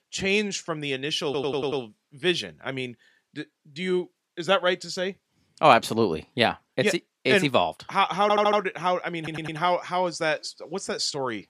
changed from the initial vision. I mean, do, do you is that right to say? Oh, absolutely. Yeah. It's yeah. it's and evolved. How how did how I mean, how how is that what's that story?